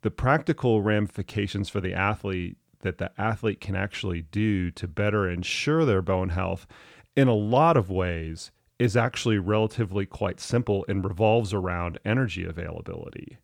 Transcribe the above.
the practical ramifications for the athlete that the athlete can actually do to better ensure their bone health in a lot of ways is actually relatively quite simple and revolves around energy availability